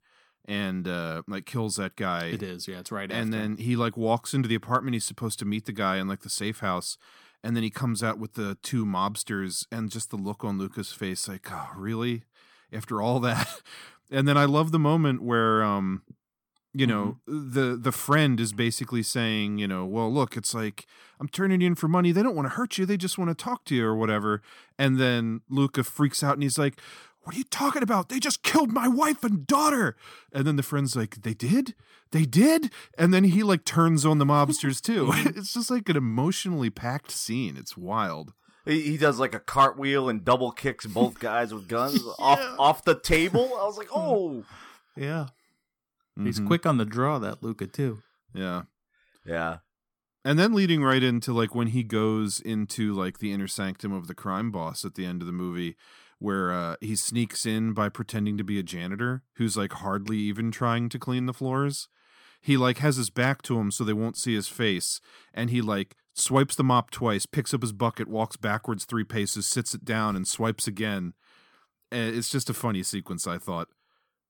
and uh like kills that guy it is yeah it's right and after. then he like walks into the apartment he's supposed to meet the guy in like the safe house and then he comes out with the two mobsters and just the look on luca's face like oh, really after all that And then I love the moment where, um, you know, mm-hmm. the, the friend is basically saying, you know, well, look, it's like, I'm turning you in for money. They don't want to hurt you. They just want to talk to you or whatever. And then Luca freaks out and he's like, what are you talking about? They just killed my wife and daughter. And then the friend's like, they did? They did? And then he like turns on the mobsters too. it's just like an emotionally packed scene. It's wild. He does like a cartwheel and double kicks both guys with guns yeah. off off the table. I was like, oh, yeah. Mm-hmm. He's quick on the draw, that Luca too. Yeah, yeah. And then leading right into like when he goes into like the inner sanctum of the crime boss at the end of the movie, where uh he sneaks in by pretending to be a janitor who's like hardly even trying to clean the floors. He like has his back to him so they won't see his face, and he like. Swipes the mop twice, picks up his bucket, walks backwards three paces, sits it down, and swipes again. And it's just a funny sequence, I thought.